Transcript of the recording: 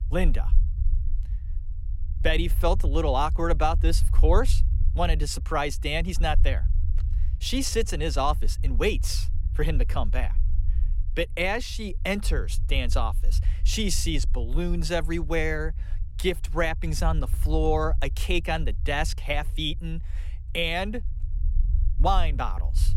Linda. Betty felt a little awkward about this, of course. Wanted to surprise Dan, he's not there. She sits in his office and waits for him to come back. But as she enters Dan's office, she sees balloons everywhere. Gift wrappings on the floor, a cake on the desk, half eaten, and wine bottles